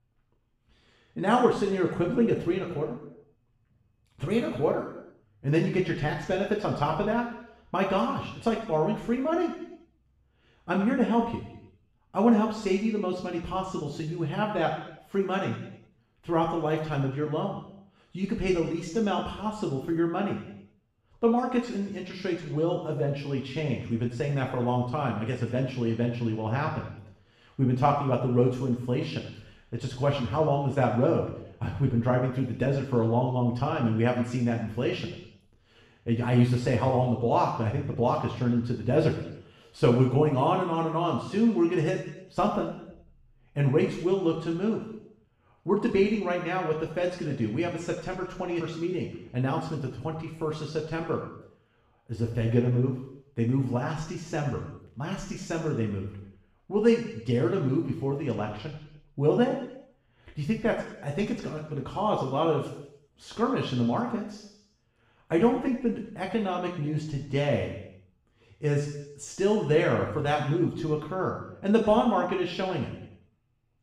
18%. And now we're sitting here quibbling at three and a quarter. Three and a quarter? And then you get your tax benefits on top of that? My gosh, it's like borrowing free money. I'm here to help you. I want to help save you the most money possible so you have that free money throughout the lifetime of your loan. You can pay the least amount possible for your money. The markets and the interest rates will eventually change. We've been saying that for a long time. I guess eventually, eventually will happen. We've been talking about the road to inflation. It's just a question how long is that road? Uh, we've been driving through the desert for a long, long time and we haven't seen that inflation. I used to say how long the block, but I think the block has turned into the desert. So we're going on and on and on. Soon we're going to hit something and rates will look to move. We're debating right now what the Fed's going to do. We have a September 21st meeting announcement. The 21st of September, is the Fed going to move? They moved last December. Last December they moved. Will they dare to move before the election? Will they? Do you think that's? I think it's going to cause a lot of skirmish in the markets. I don't think the economic news today is still there for that move to occur, and the bond market is showing it.